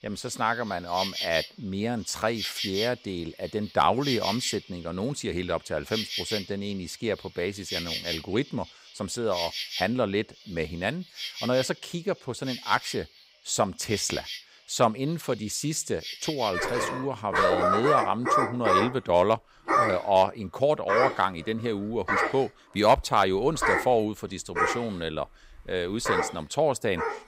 jamen så snakker man om, at mere end tre fjerdedel af den daglige omsætning, og nogen siger helt op til 90 den egentlig sker på basis af nogle algoritmer, som sidder og handler lidt med hinanden. Og når jeg så kigger på sådan en aktie som Tesla, som inden for de sidste 52 uger har været nede og ramt 211 dollar, og en kort overgang i den her uge at huske på. Vi optager jo onsdag forud for distributionen eller øh, udsendelsen om torsdagen.